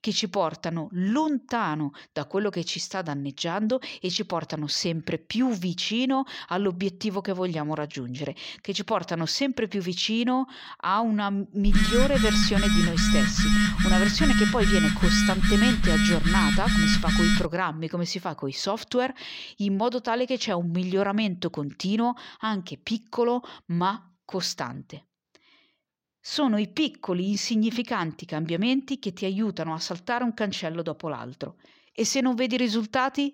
che ci portano lontano da quello che ci sta danneggiando e ci portano sempre più vicino all'obiettivo che vogliamo raggiungere, che ci portano sempre più vicino a una migliore versione di noi stessi, una versione che poi viene costantemente aggiornata, come si fa con i programmi, come si fa con i software, in modo tale che c'è un miglioramento continuo, anche piccolo, ma costante. Sono i piccoli, insignificanti cambiamenti che ti aiutano a saltare un cancello dopo l'altro. E se non vedi risultati,